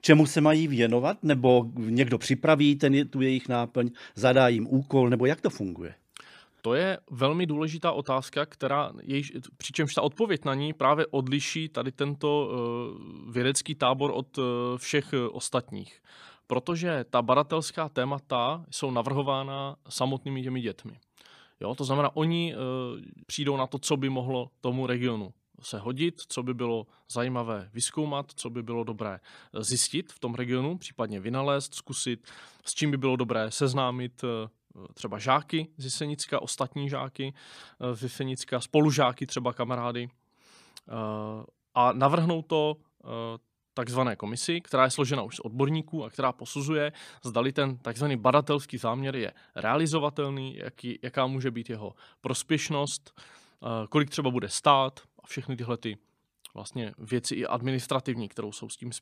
čemu se mají věnovat, nebo někdo připraví ten, tu jejich náplň, zadá jim úkol, nebo jak to funguje? To je velmi důležitá otázka, která je, přičemž ta odpověď na ní právě odliší tady tento vědecký tábor od všech ostatních. Protože ta badatelská témata jsou navrhována samotnými těmi dětmi. Jo, to znamená, oni přijdou na to, co by mohlo tomu regionu se hodit, co by bylo zajímavé vyskoumat, co by bylo dobré zjistit v tom regionu, případně vynalézt, zkusit, s čím by bylo dobré seznámit třeba žáky z Jesenicka, ostatní žáky z Jisenicka, spolužáky třeba kamarády a navrhnou to takzvané komisi, která je složena už z odborníků a která posuzuje, zdali ten takzvaný badatelský záměr je realizovatelný, jaký, jaká může být jeho prospěšnost, kolik třeba bude stát a všechny tyhle ty vlastně věci i administrativní, kterou jsou s tím